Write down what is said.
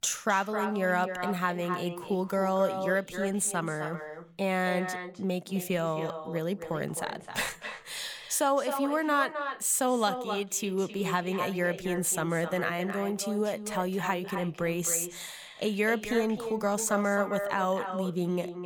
traveling Europe and having a cool girl European summer and make you feel really poor and sad. so, if you are not so lucky to be having a European summer, then I am going to tell you how you can embrace a European cool girl summer without leaving